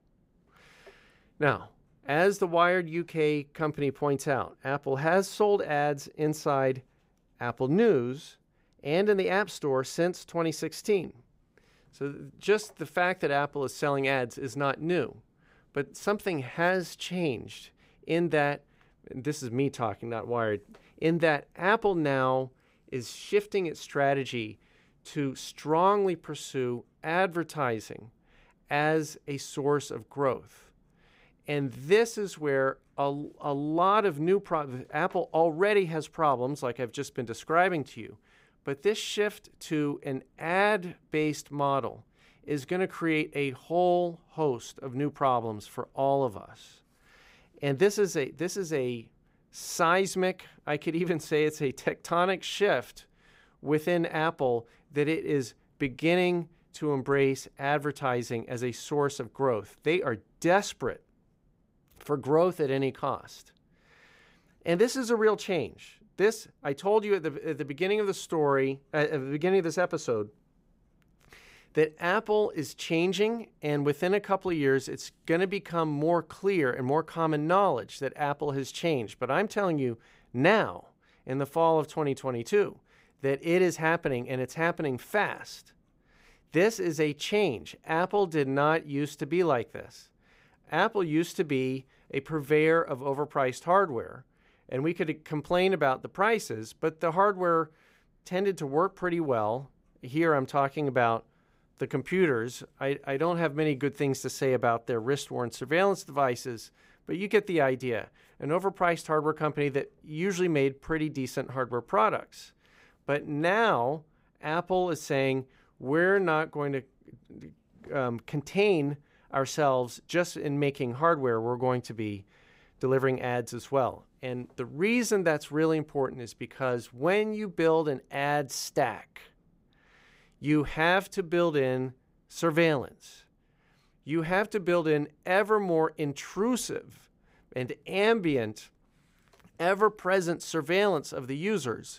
Now, as the Wired UK company points out, Apple has sold ads inside Apple News and in the App Store since 2016. So, just the fact that Apple is selling ads is not new. But something has changed in that, and this is me talking, not Wired, in that Apple now is shifting its strategy to strongly pursue advertising as a source of growth. And this is where a, a lot of new problems, Apple already has problems like I've just been describing to you. But this shift to an ad-based model is going to create a whole host of new problems for all of us. And this is, a, this is a seismic, I could even say it's a tectonic shift within Apple that it is beginning to embrace advertising as a source of growth. They are desperate. For growth at any cost. And this is a real change. This, I told you at the, at the beginning of the story, at the beginning of this episode, that Apple is changing, and within a couple of years, it's going to become more clear and more common knowledge that Apple has changed. But I'm telling you now, in the fall of 2022, that it is happening and it's happening fast. This is a change. Apple did not used to be like this. Apple used to be a purveyor of overpriced hardware, and we could complain about the prices, but the hardware tended to work pretty well. Here I'm talking about the computers. I, I don't have many good things to say about their wrist worn surveillance devices, but you get the idea. An overpriced hardware company that usually made pretty decent hardware products. But now Apple is saying we're not going to um, contain. Ourselves just in making hardware, we're going to be delivering ads as well. And the reason that's really important is because when you build an ad stack, you have to build in surveillance. You have to build in ever more intrusive and ambient, ever present surveillance of the users.